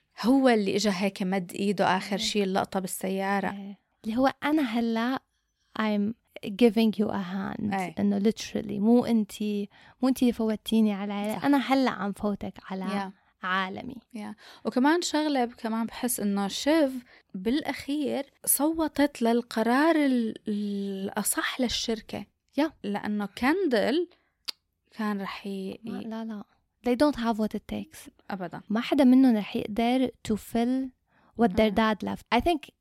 هو اللي اجى هيك مد ايده اخر أي. شيء اللقطه بالسياره اللي هو انا هلا I'm giving you a hand انه literally مو انت مو انت فوتيني على صح. انا هلا عم فوتك على يأ. عالمي yeah. وكمان شغلة كمان بحس إنه شيف بالأخير صوتت للقرار الأصح للشركة yeah. لأنه كندل كان رح ي... لا no, لا no, no. they don't have what it takes. أبدا ما حدا منهم رح يقدر to fill what their uh-huh. dad left I think